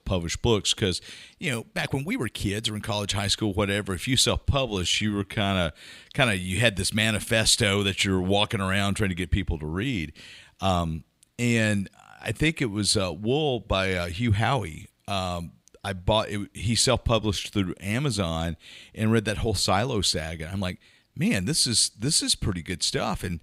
books cuz you know back when we were kids or in college high school whatever if you self-published you were kind of kind of you had this manifesto that you're walking around trying to get people to read um and I think it was uh wool by uh, Hugh Howey um I bought it he self-published through Amazon and read that whole silo saga I'm like man this is this is pretty good stuff and